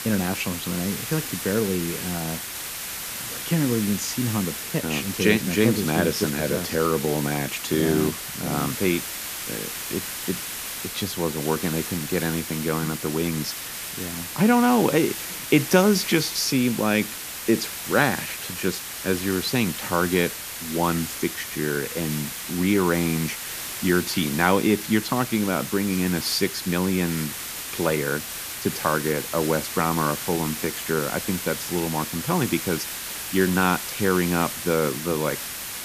international or something. I feel like he barely. uh I can't remember even seeing him on the pitch. Uh, until James, James Madison had a terrible match too. Yeah, yeah. Um, they, uh, it, it, it, just wasn't working. They couldn't get anything going up the wings. Yeah, I don't know. It, it does just seem like it's rash to just, as you were saying, target one fixture and rearrange your team. Now, if you're talking about bringing in a six million player to target a West Brom or a Fulham fixture I think that's a little more compelling because you're not tearing up the the like